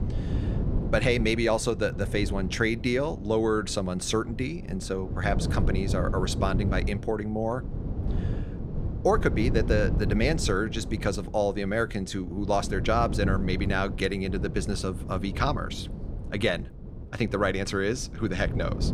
But hey, maybe also the, the phase one trade deal lowered some uncertainty. And so perhaps companies are, are responding by importing more. Or it could be that the, the demand surge is because of all the Americans who, who lost their jobs and are maybe now getting into the business of, of e commerce. Again, I think the right answer is who the heck knows?